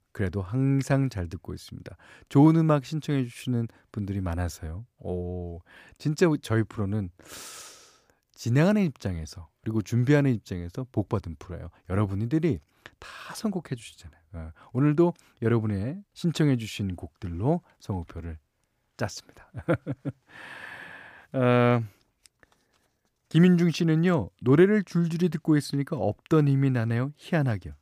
그래도 항상 잘 듣고 있습니다. 좋은 음악 신청해 주시는 분들이 많아서요. 오 진짜 저희 프로는 진행하는 입장에서 그리고 준비하는 입장에서 복받은 프로예요. 여러분들이 다 선곡해 주시잖아요. 오늘도 여러분의 신청해 주신 곡들로 선곡표를 짰습니다. 어. 김인중 씨는요. 노래를 줄줄이 듣고 있으니까 없던 힘이 나네요. 희한하게